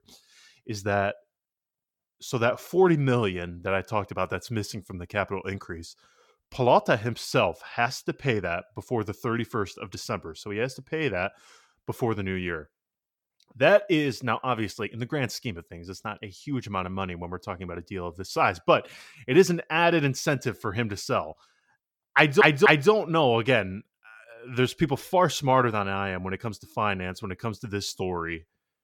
is that so that 40 million that i talked about that's missing from the capital increase palotta himself has to pay that before the 31st of december so he has to pay that before the new year that is now obviously in the grand scheme of things it's not a huge amount of money when we're talking about a deal of this size but it is an added incentive for him to sell I don't know. Again, there's people far smarter than I am when it comes to finance, when it comes to this story,